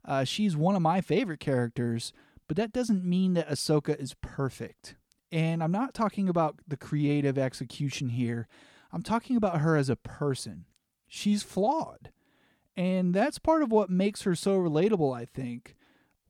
uh, she's one of my favorite characters. But that doesn't mean that Ahsoka is perfect. And I'm not talking about the creative execution here. I'm talking about her as a person. She's flawed. And that's part of what makes her so relatable, I think.